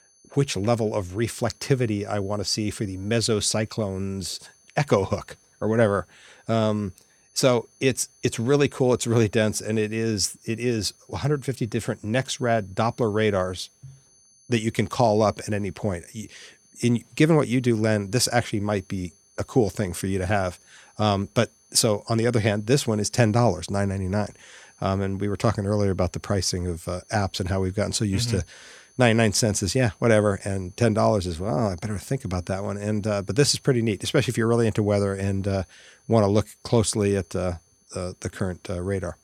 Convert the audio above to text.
which level of reflectivity i want to see for the mesocyclone's echo hook or whatever um, so it's it's really cool it's really dense and it is it is 150 different next doppler radars that you can call up at any point you, in, given what you do, Len, this actually might be a cool thing for you to have. Um, but so on the other hand, this one is ten dollars, nine ninety nine. Um, and we were talking earlier about the pricing of uh, apps and how we've gotten so used mm-hmm. to ninety nine cents is yeah whatever, and ten dollars is well I better think about that one. And uh, but this is pretty neat, especially if you're really into weather and uh, want to look closely at the uh, uh, the current uh, radar.